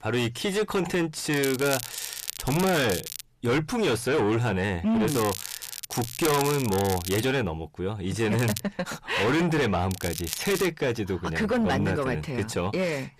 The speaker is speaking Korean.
이 키즈 컨텐츠가 정말 열풍이었어요 올 한해. 음. 그래서 국경은 뭐 예전에 넘었고요. 이제는 어른들의 마음까지 세대까지도 그냥 아, 넘나드는 것 되는, 같아요. 그렇죠. 예.